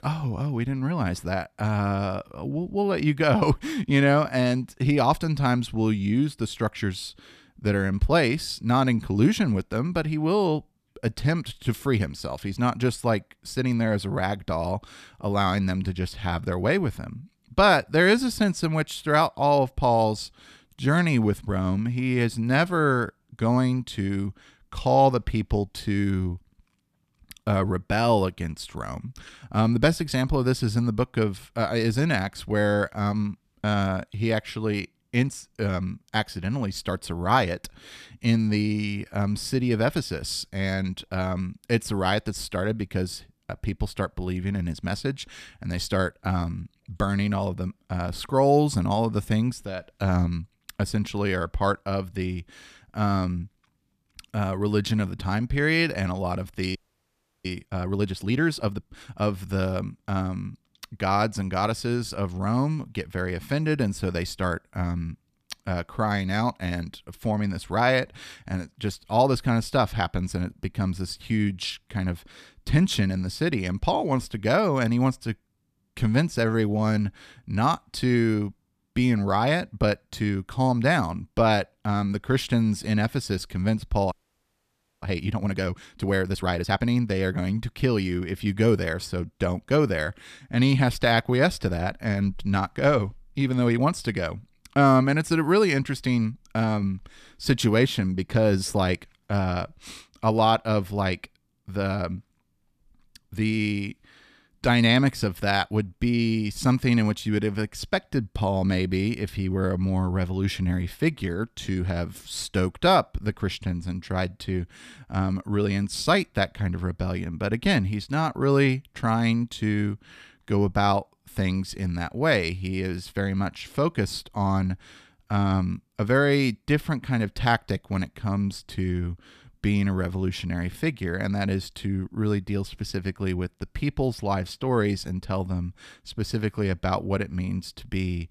Oh, oh, we didn't realize that. Uh, we'll, we'll let you go, you know. And he oftentimes will use the structures that are in place, not in collusion with them, but he will attempt to free himself. He's not just like sitting there as a rag doll, allowing them to just have their way with him. But there is a sense in which throughout all of Paul's journey with Rome, he has never going to call the people to uh, rebel against rome. Um, the best example of this is in the book of uh, is in acts where um, uh, he actually inc- um, accidentally starts a riot in the um, city of ephesus and um, it's a riot that started because uh, people start believing in his message and they start um, burning all of the uh, scrolls and all of the things that um, essentially are a part of the um uh religion of the time period and a lot of the uh, religious leaders of the of the um gods and goddesses of Rome get very offended and so they start um uh, crying out and forming this riot and it just all this kind of stuff happens and it becomes this huge kind of tension in the city and Paul wants to go and he wants to convince everyone not to be in riot but to calm down but um, the christians in ephesus convinced paul hey you don't want to go to where this riot is happening they are going to kill you if you go there so don't go there and he has to acquiesce to that and not go even though he wants to go um, and it's a really interesting um, situation because like uh, a lot of like the the Dynamics of that would be something in which you would have expected Paul, maybe if he were a more revolutionary figure, to have stoked up the Christians and tried to um, really incite that kind of rebellion. But again, he's not really trying to go about things in that way. He is very much focused on um, a very different kind of tactic when it comes to being a revolutionary figure and that is to really deal specifically with the people's life stories and tell them specifically about what it means to be